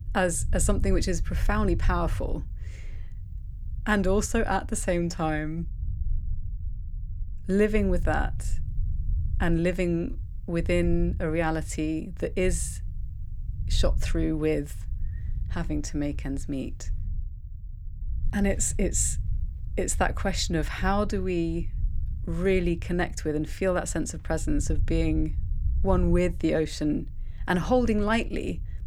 as as something which is profoundly powerful. And also at the same time, Living with that and living within a reality that is shot through with having to make ends meet. And it's, it's, it's that question of how do we really connect with and feel that sense of presence of being one with the ocean and holding lightly